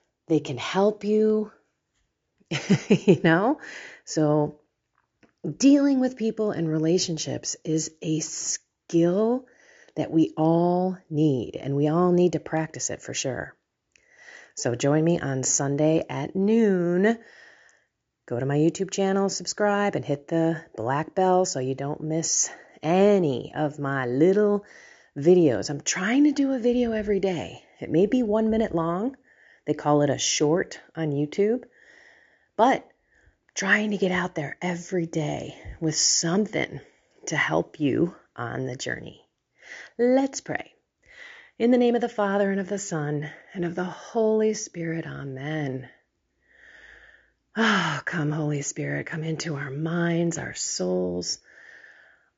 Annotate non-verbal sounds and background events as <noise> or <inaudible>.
they can help you, <laughs> you know? So, dealing with people and relationships is a skill that we all need and we all need to practice it for sure. So join me on Sunday at noon. Go to my YouTube channel, subscribe and hit the black bell so you don't miss any of my little videos. I'm trying to do a video every day. It may be 1 minute long. They call it a short on YouTube. But trying to get out there every day with something to help you on the journey. Let's pray. In the name of the Father and of the Son and of the Holy Spirit. Amen. Oh, come Holy Spirit, come into our minds, our souls.